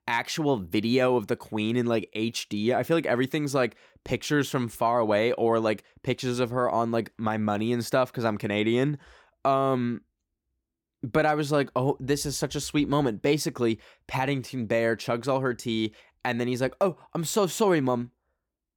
actual video of the Queen in like HD. I feel like everything's like pictures from far away or like pictures of her on like my money and stuff because I'm Canadian. Um But I was like, oh, this is such a sweet moment. Basically, Paddington Bear chugs all her tea, and then he's like, oh, I'm so sorry, Mom.